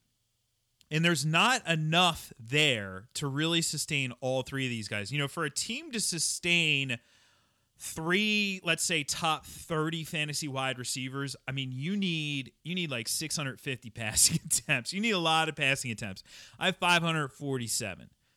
And there's not enough there to really sustain all three of these guys. You know, for a team to sustain three let's say top 30 fantasy wide receivers i mean you need you need like 650 passing attempts you need a lot of passing attempts i have 547